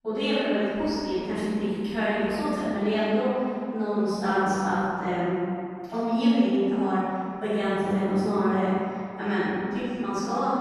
Och det är väl väldigt positivt, det är kanske inte riktigt curling på så sätt, men det är ändå någonstans att eh, omgivningen inte har begränsat en och snarare ja, men, tyckt att man ska